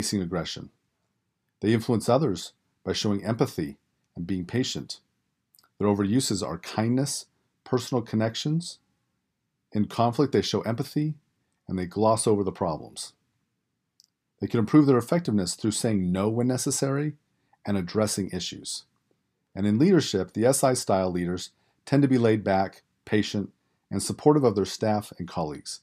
aggression. They influence others by showing empathy and being patient. Their overuses are kindness, personal connections. In conflict, they show empathy and they gloss over the problems. They can improve their effectiveness through saying no when necessary and addressing issues. And in leadership, the SI style leaders tend to be laid back, patient, and supportive of their staff and colleagues.